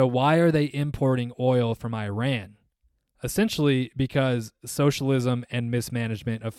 why are they importing oil from Iran? essentially because socialism and mismanagement of